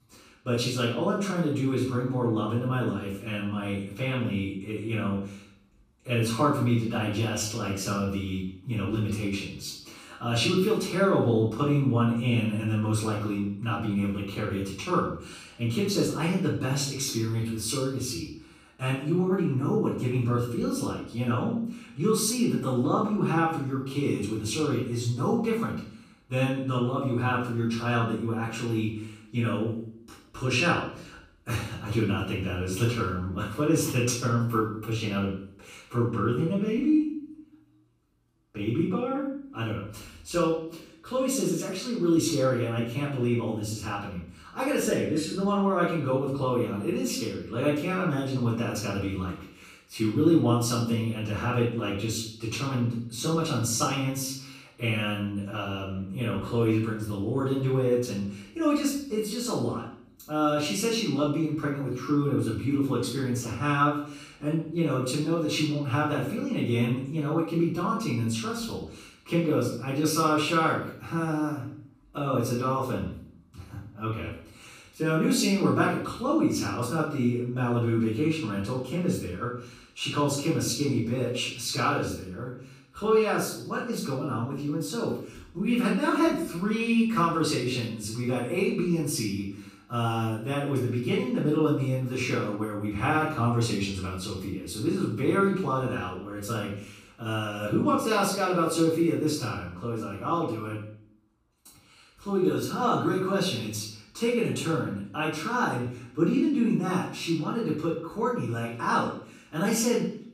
but she's like, all I'm trying to do is bring more love into my life and my family. You know. And it's hard for me to digest like some of the you know limitations. Uh, she would feel terrible putting one in and then most likely not being able to carry it to term. And Kim says I had the best experience with surrogacy. And you already know what giving birth feels like. You know you'll see that the love you have for your kids with a surrogate is no different than the love you have for your child that you actually you know p- push out. I do not think that is the term. what is the term for pushing out a? for birthing a baby baby bar i don't know so chloe says it's actually really scary and i can't believe all this is happening i gotta say this is the one where i can go with chloe on it is scary like i can't imagine what that's gotta be like to really want something and to have it like just determined so much on science and um, you know chloe brings the lord into it and you know it just it's just a lot uh, she says she loved being pregnant with True and it was a beautiful experience to have. And, you know, to know that she won't have that feeling again, you know, it can be daunting and stressful. Kim goes, I just saw a shark. oh, it's a dolphin. okay. So, new scene. We're back at Chloe's house, not the Malibu vacation rental. Kim is there. She calls Kim a skinny bitch. Scott is there. Chloe asks, What is going on with you and Soph? We've had, now had three conversations we've had A, B, and C. Uh, that was the beginning, the middle and the end of the show where we've had conversations about Sophia. So this is very plotted out where it's like, uh, who wants to ask Scott about Sophia this time? Chloe's like, I'll do it. Chloe goes, huh? Oh, great question. It's taken a turn. I tried, but even doing that, she wanted to put Courtney like out. And I said,